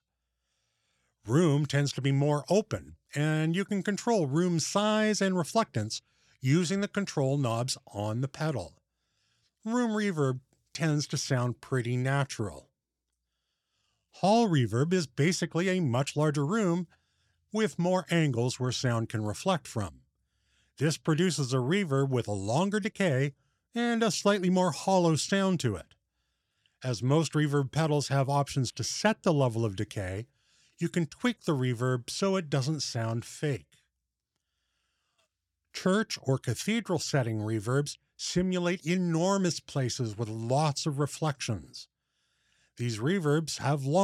Room tends to be more open, and you can control room size and reflectance using the control knobs on the pedal. Room reverb. Tends to sound pretty natural. Hall reverb is basically a much larger room with more angles where sound can reflect from. This produces a reverb with a longer decay and a slightly more hollow sound to it. As most reverb pedals have options to set the level of decay, you can tweak the reverb so it doesn't sound fake. Church or cathedral setting reverbs. Simulate enormous places with lots of reflections. These reverbs have